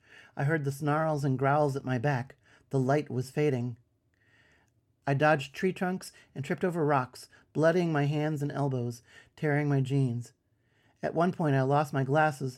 I heard the snarls and growls at my back. The light was fading i dodged tree trunks and tripped over rocks bloodying my hands and elbows tearing my jeans at one point i lost my glasses